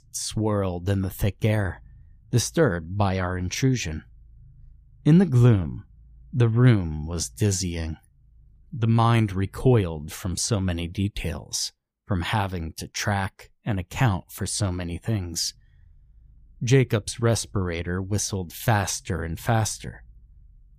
swirled in the thick air, disturbed by our intrusion. In the gloom, the room was dizzying. The mind recoiled from so many details, from having to track and account for so many things. Jacob's respirator whistled faster and faster.